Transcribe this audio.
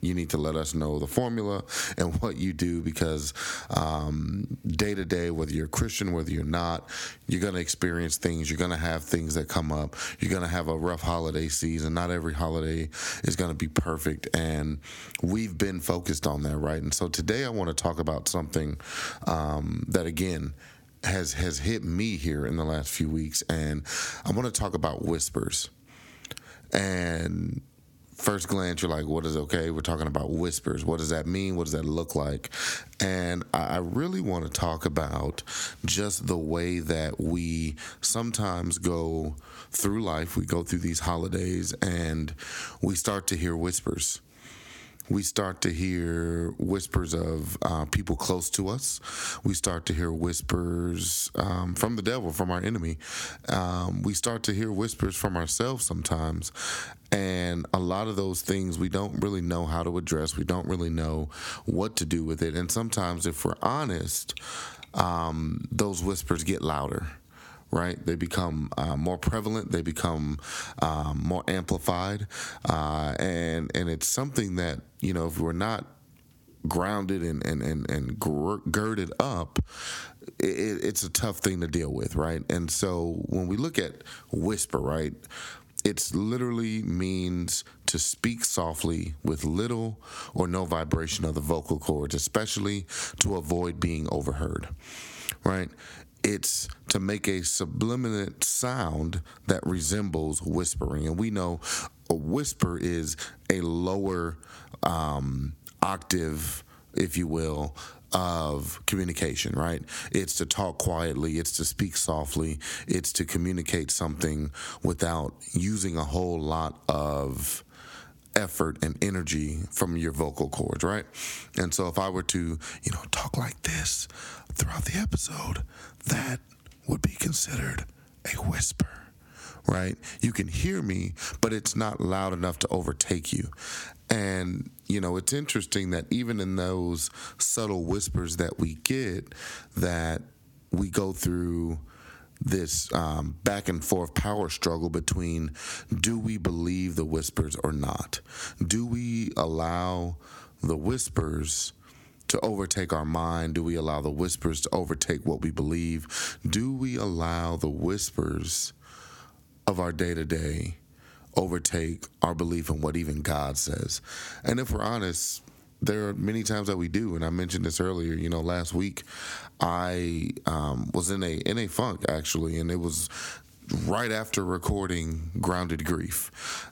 you need to let us know the formula and what you do because day to day, whether you're a Christian, whether you're not, you're going to experience things. You're going to have things that come up. You're going to have a rough holiday season. Not every holiday is going to be perfect. And we've been focused on that, right? And so today I want to talk about something um, that, again, has has hit me here in the last few weeks and i want to talk about whispers and first glance you're like what is okay we're talking about whispers what does that mean what does that look like and i really want to talk about just the way that we sometimes go through life we go through these holidays and we start to hear whispers we start to hear whispers of uh, people close to us. We start to hear whispers um, from the devil, from our enemy. Um, we start to hear whispers from ourselves sometimes, and a lot of those things we don't really know how to address. We don't really know what to do with it. And sometimes, if we're honest, um, those whispers get louder, right? They become uh, more prevalent. They become um, more amplified, uh, and and it's something that you know, if we're not grounded and and, and, and girded up, it, it's a tough thing to deal with, right? and so when we look at whisper, right, it's literally means to speak softly with little or no vibration of the vocal cords, especially to avoid being overheard, right? it's to make a subliminate sound that resembles whispering. and we know a whisper is a lower, um octave, if you will, of communication, right? It's to talk quietly, it's to speak softly, it's to communicate something without using a whole lot of effort and energy from your vocal cords, right? And so if I were to, you know, talk like this throughout the episode, that would be considered a whisper, right? You can hear me, but it's not loud enough to overtake you. And you know, it's interesting that even in those subtle whispers that we get that we go through this um, back and forth power struggle between do we believe the whispers or not? do we allow the whispers to overtake our mind? do we allow the whispers to overtake what we believe? do we allow the whispers of our day-to-day overtake our belief in what even god says? and if we're honest there are many times that we do and i mentioned this earlier you know last week i um, was in a in a funk actually and it was right after recording grounded grief